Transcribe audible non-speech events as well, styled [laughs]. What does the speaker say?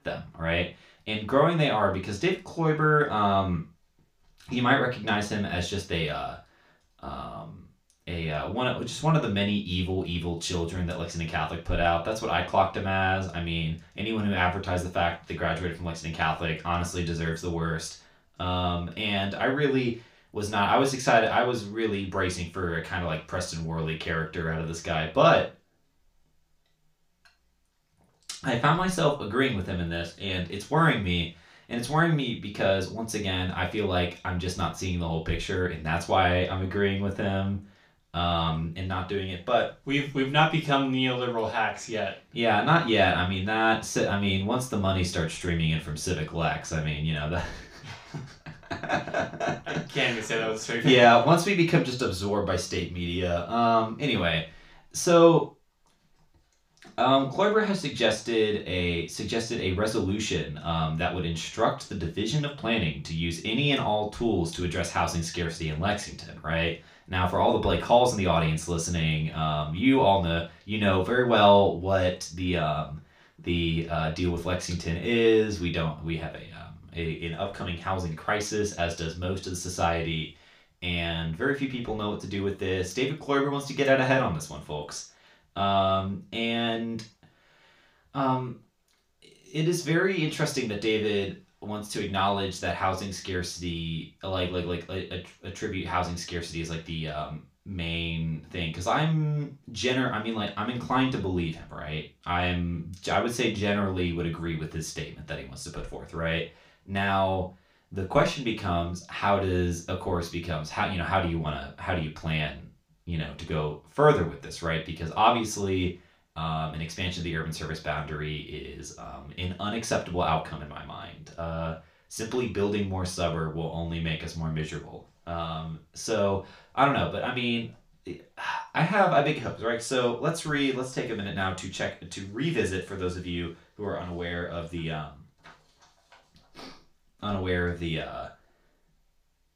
them right and growing they are because david kloiber um, you might recognize him as just a um, a uh, one of, just one of the many evil evil children that Lexington Catholic put out. That's what I clocked him as. I mean, anyone who advertised the fact that they graduated from Lexington Catholic honestly deserves the worst. Um, and I really was not I was excited. I was really bracing for a kind of like Preston Worley character out of this guy, but I found myself agreeing with him in this, and it's worrying me. And it's worrying me because once again, I feel like I'm just not seeing the whole picture, and that's why I'm agreeing with him um and not doing it. But we've we've not become neoliberal hacks yet. Yeah, not yet. I mean that I mean once the money starts streaming in from civic lex, I mean, you know, that [laughs] [laughs] I can't even say that was a straight face. Yeah, once we become just absorbed by state media, um anyway, so um, Cloyber has suggested a suggested a resolution um, that would instruct the Division of Planning to use any and all tools to address housing scarcity in Lexington. Right now, for all the Blake halls in the audience listening, um, you all know you know very well what the um, the uh, deal with Lexington is. We don't. We have a, um, a an upcoming housing crisis, as does most of the society, and very few people know what to do with this. David Cloyber wants to get out ahead on this one, folks. Um, and, um, it is very interesting that David wants to acknowledge that housing scarcity, like, like, like, like attribute housing scarcity is like the, um, main thing. Cause I'm general, I mean, like I'm inclined to believe him, right. I am, I would say generally would agree with his statement that he wants to put forth right now. The question becomes, how does a course becomes how, you know, how do you want to, how do you plan? you know to go further with this right because obviously um, an expansion of the urban service boundary is um, an unacceptable outcome in my mind uh simply building more suburb will only make us more miserable um so i don't know but i mean i have i big hopes right so let's read let's take a minute now to check to revisit for those of you who are unaware of the um unaware of the uh